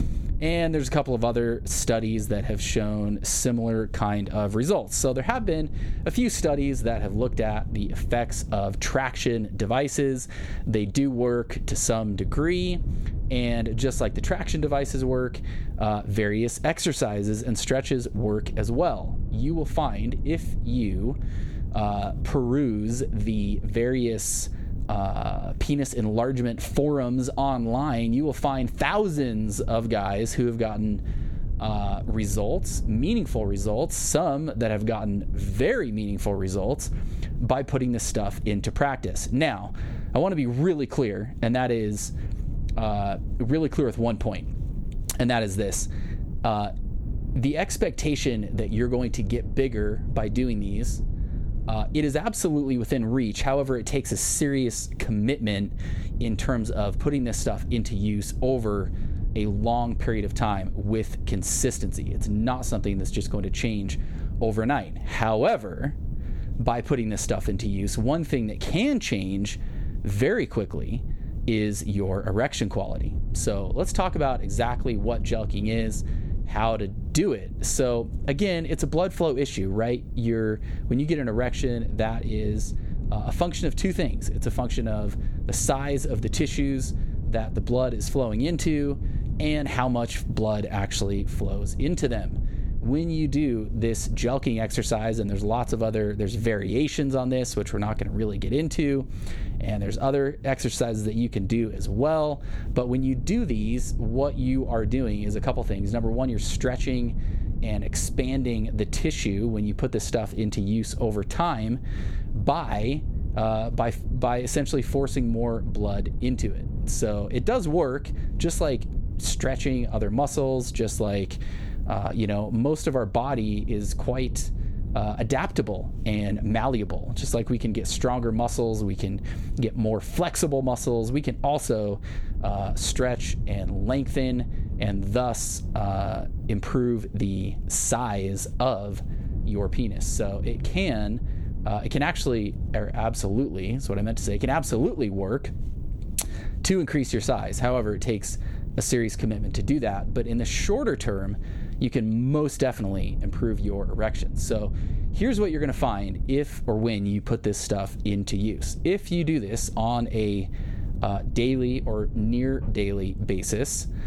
And there's a couple of other studies that have shown similar kind of results. So there have been a few studies that have looked at the effects of traction devices. They do work to some degree. And just like the traction devices work, uh, various exercises and stretches work as well. You will find, if you uh, peruse the various uh, penis enlargement forums online, you will find thousands of guys who have gotten uh, results, meaningful results, some that have gotten very meaningful results by putting this stuff into practice. Now, i want to be really clear, and that is uh, really clear with one point, and that is this. Uh, the expectation that you're going to get bigger by doing these, uh, it is absolutely within reach. however, it takes a serious commitment in terms of putting this stuff into use over a long period of time with consistency. it's not something that's just going to change overnight. however, by putting this stuff into use, one thing that can change very quickly is your erection quality. So let's talk about exactly what jelking is, how to do it. So again, it's a blood flow issue, right? You're, when you get an erection, that is a function of two things. It's a function of the size of the tissues that the blood is flowing into and how much blood actually flows into them. When you do this jelking exercise, and there's lots of other, there's variations on this, which we're not gonna really get into, and there's other exercises that you can do as well. But when you do these, what you are doing is a couple things. Number one, you're stretching and expanding the tissue when you put this stuff into use over time by uh, by by essentially forcing more blood into it. So it does work, just like stretching other muscles. Just like uh, you know, most of our body is quite uh, adaptable and malleable. Just like we can get stronger muscles, we can get more flexible muscles we can also uh, stretch and lengthen and thus uh, improve the size of your penis so it can uh, it can actually or absolutely that's what i meant to say it can absolutely work to increase your size however it takes a serious commitment to do that but in the shorter term you can most definitely improve your erections so Here's what you're gonna find if or when you put this stuff into use. If you do this on a uh, daily or near daily basis,